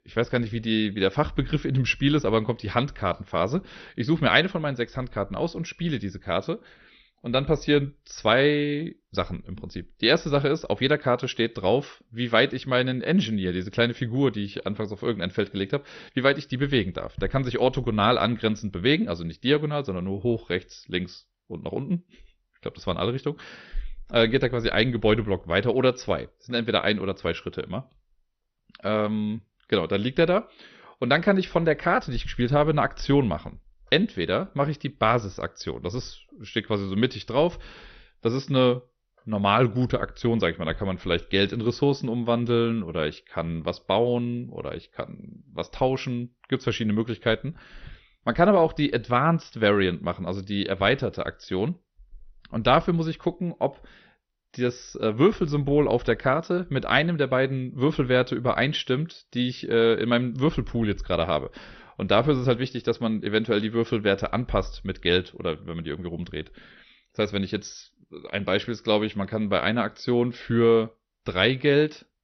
ich weiß gar nicht, wie, die, wie der Fachbegriff in dem Spiel ist, aber dann kommt die Handkartenphase. Ich suche mir eine von meinen sechs Handkarten aus und spiele diese Karte. Und dann passieren zwei Sachen im Prinzip. Die erste Sache ist, auf jeder Karte steht drauf, wie weit ich meinen Engineer, diese kleine Figur, die ich anfangs auf irgendein Feld gelegt habe, wie weit ich die bewegen darf. Der kann sich orthogonal angrenzend bewegen, also nicht diagonal, sondern nur hoch, rechts, links und nach unten. Ich glaube, das waren alle Richtungen. Äh, geht da quasi ein Gebäudeblock weiter oder zwei. Das sind entweder ein oder zwei Schritte immer. Ähm, genau, dann liegt er da. Und dann kann ich von der Karte, die ich gespielt habe, eine Aktion machen. Entweder mache ich die Basisaktion, das steht quasi so mittig drauf, das ist eine normal gute Aktion, sage ich mal, da kann man vielleicht Geld in Ressourcen umwandeln oder ich kann was bauen oder ich kann was tauschen, gibt es verschiedene Möglichkeiten. Man kann aber auch die Advanced Variant machen, also die erweiterte Aktion und dafür muss ich gucken, ob das Würfelsymbol auf der Karte mit einem der beiden Würfelwerte übereinstimmt, die ich in meinem Würfelpool jetzt gerade habe. Und dafür ist es halt wichtig, dass man eventuell die Würfelwerte anpasst mit Geld oder wenn man die irgendwie rumdreht. Das heißt, wenn ich jetzt ein Beispiel ist, glaube ich, man kann bei einer Aktion für drei Geld